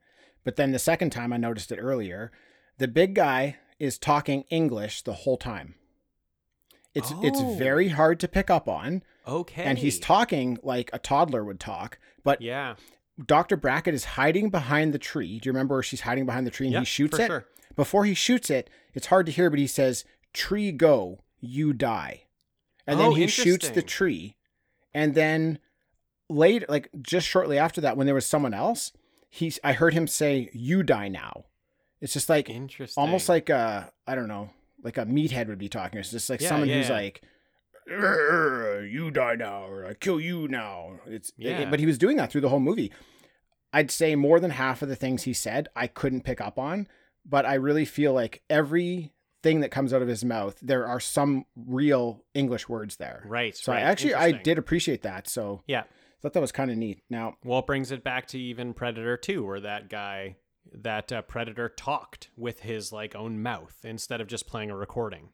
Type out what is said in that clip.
but then the second time i noticed it earlier the big guy is talking english the whole time it's, oh. it's very hard to pick up on okay and he's talking like a toddler would talk but yeah dr brackett is hiding behind the tree do you remember where she's hiding behind the tree and yep, he shoots it sure. before he shoots it it's hard to hear but he says tree go you die and oh, then he shoots the tree and then, later, like just shortly after that, when there was someone else, he—I heard him say, "You die now." It's just like, Interesting. almost like a, I do don't know—like a meathead would be talking. It's just like yeah, someone yeah, who's yeah. like, "You die now," or "I kill you now." It's, yeah. it, but he was doing that through the whole movie. I'd say more than half of the things he said I couldn't pick up on, but I really feel like every. Thing that comes out of his mouth. There are some real English words there, right? So right. I actually I did appreciate that. So yeah, I thought that was kind of neat. Now, well, it brings it back to even Predator Two, where that guy, that uh, Predator, talked with his like own mouth instead of just playing a recording.